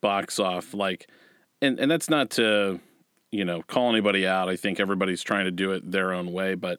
off. Like, and, and that's not to, you know, call anybody out. I think everybody's trying to do it their own way. But